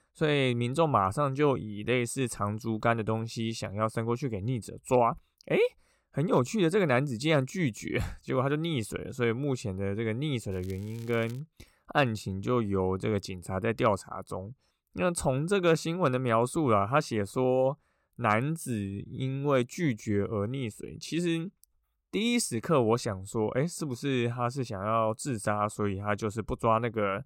，所以民众马上就以类似长竹竿的东西想要伸过去给溺者抓。诶、欸、很有趣的，这个男子竟然拒绝，结果他就溺水了。所以目前的这个溺水的原因跟案情就由这个警察在调查中。那从这个新闻的描述啊，他写说男子因为拒绝而溺水。其实第一时刻，我想说，哎、欸，是不是他是想要自杀，所以他就是不抓那个